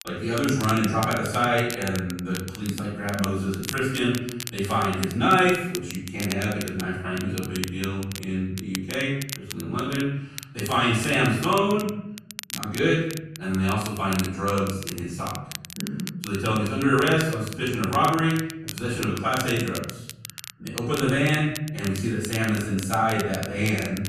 like the others run and drop out of sight and the police like grab Moses and frisk him. They find his knife, which you can't have because knife crime is a big deal in the UK, especially in London. They find Sam's phone. Not good. And then they also find the drugs in his sock. Mm-hmm. So they tell him he's under arrest on suspicion of robbery and possession of a class A drugs. And they open the van and we see that Sam is inside that van.